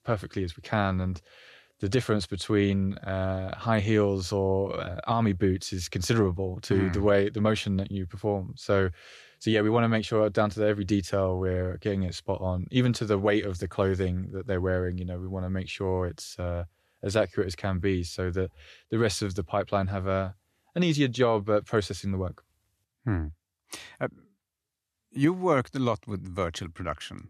perfectly as we can. And. The difference between uh, high heels or uh, army boots is considerable to mm. the way the motion that you perform. So, so yeah, we want to make sure down to the every detail we're getting it spot on, even to the weight of the clothing that they're wearing. You know, we want to make sure it's uh, as accurate as can be so that the rest of the pipeline have a, an easier job at processing the work. Hmm. Uh, you've worked a lot with virtual production